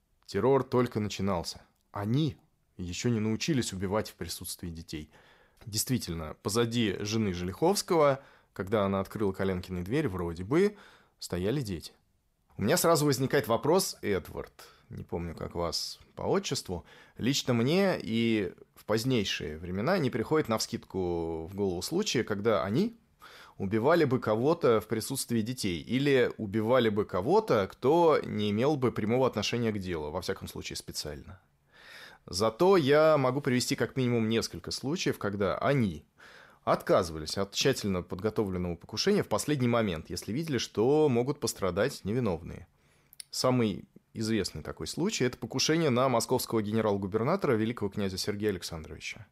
Террор только начинался. Они еще не научились убивать в присутствии детей. Действительно, позади жены Желиховского когда она открыла коленкиной дверь, вроде бы стояли дети. У меня сразу возникает вопрос, Эдвард, не помню, как вас по отчеству, лично мне и в позднейшие времена не приходит на вскидку в голову случаи, когда они убивали бы кого-то в присутствии детей или убивали бы кого-то, кто не имел бы прямого отношения к делу, во всяком случае специально. Зато я могу привести как минимум несколько случаев, когда они отказывались от тщательно подготовленного покушения в последний момент, если видели, что могут пострадать невиновные. Самый известный такой случай – это покушение на московского генерал-губернатора великого князя Сергея Александровича.